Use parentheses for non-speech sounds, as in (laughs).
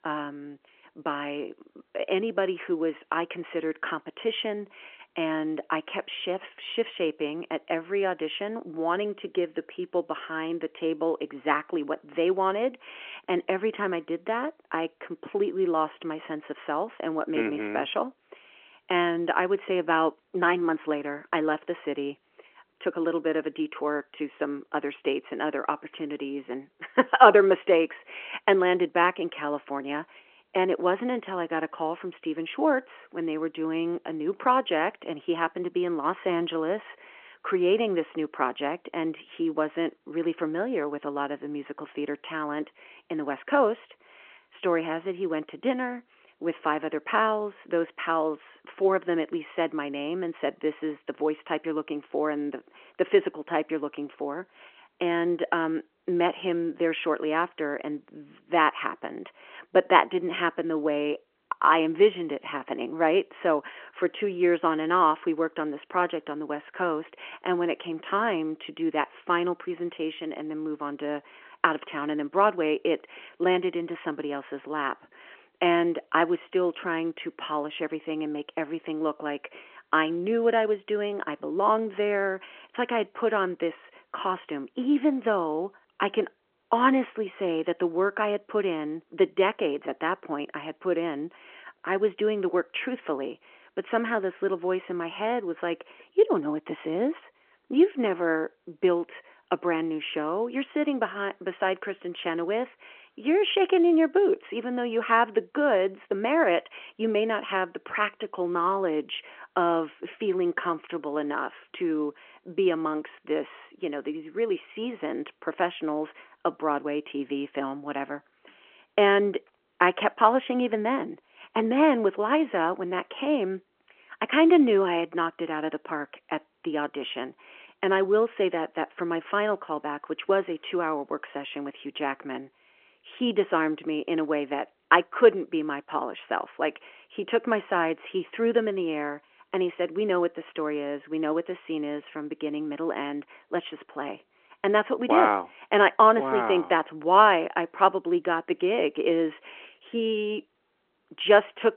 Um, by anybody who was I considered competition. And I kept shift, shift shaping at every audition, wanting to give the people behind the table exactly what they wanted. And every time I did that, I completely lost my sense of self and what made mm-hmm. me special. And I would say about nine months later, I left the city, took a little bit of a detour to some other states and other opportunities and (laughs) other mistakes, and landed back in California. And it wasn't until I got a call from Stephen Schwartz when they were doing a new project, and he happened to be in Los Angeles creating this new project, and he wasn't really familiar with a lot of the musical theater talent in the West Coast. Story has it, he went to dinner with five other pals. Those pals, four of them at least said my name and said, This is the voice type you're looking for and the, the physical type you're looking for. And, um, Met him there shortly after, and that happened. But that didn't happen the way I envisioned it happening, right? So, for two years on and off, we worked on this project on the West Coast. And when it came time to do that final presentation and then move on to out of town and then Broadway, it landed into somebody else's lap. And I was still trying to polish everything and make everything look like I knew what I was doing, I belonged there. It's like I had put on this costume, even though. I can honestly say that the work I had put in, the decades at that point I had put in, I was doing the work truthfully. But somehow this little voice in my head was like, you don't know what this is. You've never built a brand new show. You're sitting behind beside Kristen Chenowith. You're shaking in your boots even though you have the goods, the merit. You may not have the practical knowledge of feeling comfortable enough to be amongst this, you know, these really seasoned professionals of Broadway, TV, film, whatever. And I kept polishing even then. And then with Liza when that came, I kind of knew I had knocked it out of the park at the audition and i will say that that for my final callback which was a 2 hour work session with Hugh Jackman he disarmed me in a way that i couldn't be my polished self like he took my sides he threw them in the air and he said we know what the story is we know what the scene is from beginning middle end let's just play and that's what we wow. did and i honestly wow. think that's why i probably got the gig is he just